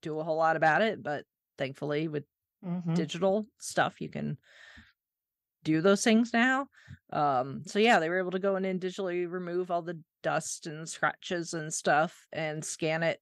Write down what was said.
do a whole lot about it. But thankfully, with mm-hmm. digital stuff, you can do those things now. um So, yeah, they were able to go in and digitally remove all the dust and scratches and stuff and scan it